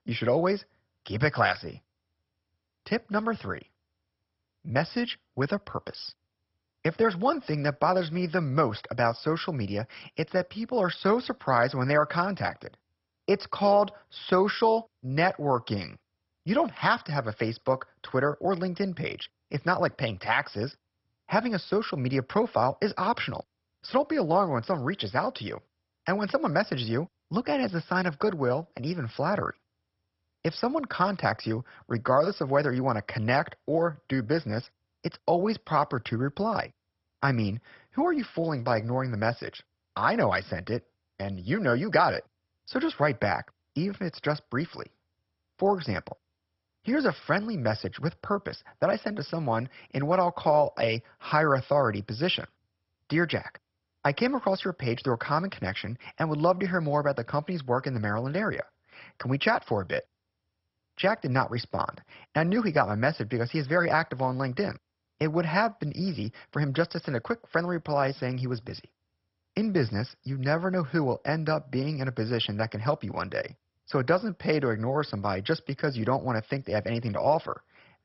you should always keep it classy tip number three. Message with a purpose. If there's one thing that bothers me the most about social media, it's that people are so surprised when they are contacted. It's called social networking. You don't have to have a Facebook, Twitter, or LinkedIn page. It's not like paying taxes. Having a social media profile is optional, so don't be alarmed when someone reaches out to you. And when someone messages you, look at it as a sign of goodwill and even flattery. If someone contacts you, regardless of whether you want to connect or do business, it's always proper to reply. I mean, who are you fooling by ignoring the message? I know I sent it, and you know you got it. So just write back, even if it's just briefly. For example, here's a friendly message with purpose that I sent to someone in what I'll call a higher authority position Dear Jack, I came across your page through a common connection and would love to hear more about the company's work in the Maryland area. Can we chat for a bit? Jack did not respond, and I knew he got my message because he is very active on LinkedIn. It would have been easy for him just to send a quick friendly reply saying he was busy. In business, you never know who will end up being in a position that can help you one day. So it doesn't pay to ignore somebody just because you don't want to think they have anything to offer.